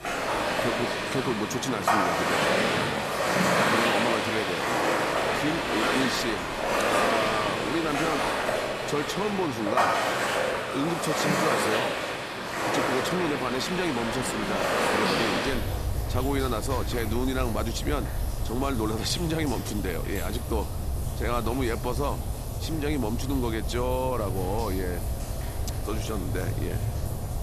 그, 결코 결코 뭐 좋지는 않습니다. 그죠? 예, 아, 그거는 엄마 말 들어야 돼요. 김라니 씨, 아 우리 남편 절 처음 본 순간 응급처치하죠, 아세요그쪽 보고 첫 눈에 반해 심장이 멈췄습니다. 그러더니 이젠 자고 일어나서 제 눈이랑 마주치면 정말 놀라서 심장이 멈춘대요. 예, 아직도. 제가 너무 예뻐서 심장이 멈추는 거겠죠라고 예, 써주셨는데 예,